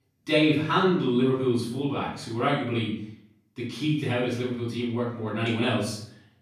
Dave handled Liverpool's fullbacks, who were arguably the key to how this Liverpool team worked more than anyone else,